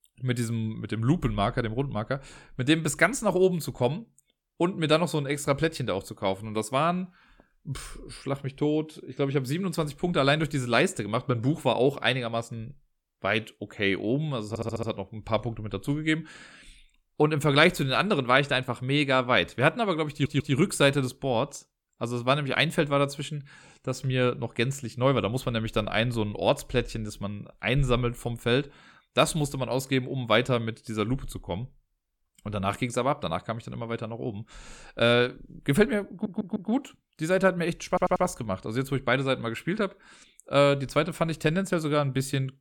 mit, mit dem Lupenmarker, dem Rundmarker, mit dem bis ganz nach oben zu kommen und mir dann noch so ein extra Plättchen da auch zu kaufen. Und das waren, pff, schlag mich tot, ich glaube, ich habe 27 Punkte allein durch diese Leiste gemacht. Mein Buch war auch einigermaßen weit okay oben. Also es hat noch ein paar Punkte mit dazugegeben. Und im Vergleich zu den anderen war ich da einfach mega weit. Wir hatten aber, glaube ich, die Rückseite des Boards. Also es war nämlich, ein Feld war dazwischen, das mir noch gänzlich neu war. Da muss man nämlich dann ein, so ein Ortsplättchen, das man einsammelt vom Feld, das musste man ausgeben, um weiter mit dieser Lupe zu kommen. Und danach ging es aber ab. Danach kam ich dann immer weiter nach oben. Äh, gefällt mir gut. Die Seite hat mir echt Spaß gemacht. Also jetzt, wo ich beide Seiten mal gespielt habe. Äh, die zweite fand ich tendenziell sogar ein bisschen